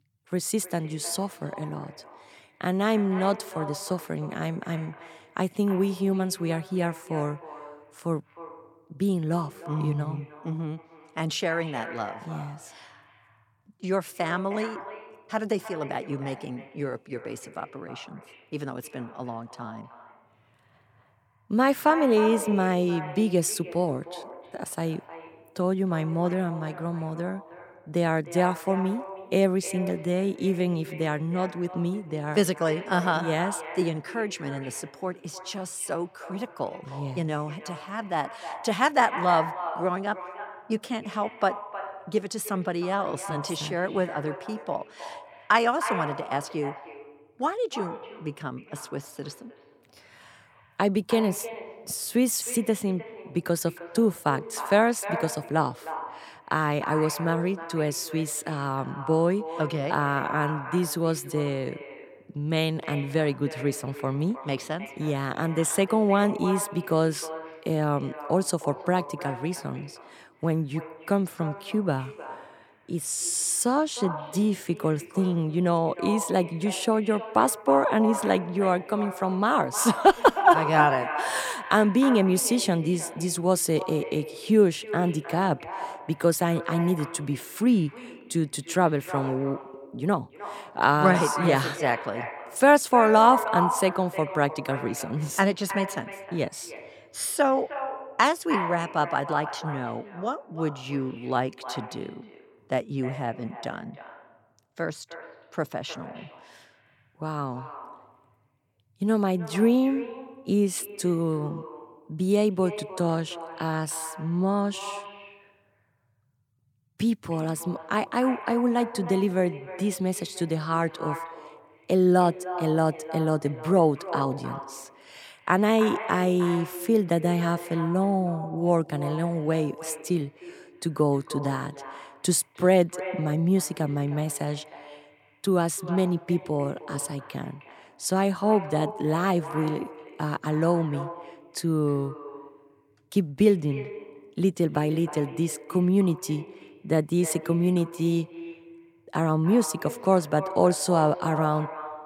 resistance, you suffer a lot. And I'm not for the suffering. I'm, I'm, I think we humans, we are here for, for being love, mm-hmm. you know mm-hmm. and sharing that love. Yes. Your family, how did they feel about you making Europe your, your base of operations, even though it's been a long time. My family is my biggest support. As I told you, my mother and my grandmother, they are there for me every single day even if they are not with me they are physically uh-huh. yes the encouragement and the support is just so critical yes. you know to have that to have that love growing up you can't help but give it to somebody else exactly. and to share it with other people i also wanted to ask you why did you become a swiss citizen i became a swiss citizen because of two facts first because of love I, I was married to a Swiss um, boy. Okay. Uh, and this was the main and very good reason for me. Makes sense. Yeah. And the second one is because, um, also for practical reasons, when you come from Cuba, it's such a difficult thing. You know, it's like you show your passport and it's like you are coming from Mars. I got it. And being a musician, this this was a, a, a huge handicap because I, I needed to be free to, to travel from, you know. Uh, right, so, yeah, yes, exactly. First, for love, and second, for practical reasons. And it just made sense. Yes. So, as we wrap up, I'd like to know what would you like to do that you haven't done? First, professionally. Wow. You know, my dream is to be able to touch as much people as m- I, I, w- I would like to deliver this message to the heart of a lot, a lot, a lot, of broad audience. And I, I feel that I have a long work and a long way still to go to that, to spread my music and my message to as many people as I can. So I hope that life will uh, allow me to keep building little by little this community that is a community around music of course but also uh, around